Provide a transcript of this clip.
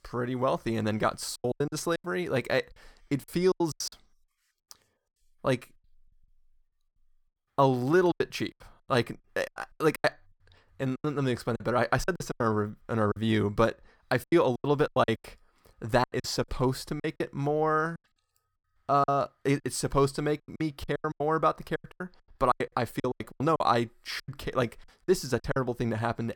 pretty wealthy and then got sold into slavery like I, it feels like a little bit cheap like like i and let me explain that better. I, I said this in our re- in our review. But I feel a little bit like that is supposed to make it more. Uh, it, it's supposed to make me care more about the character. But I, I feel like well no I should ca- like this is a terrible thing to happen to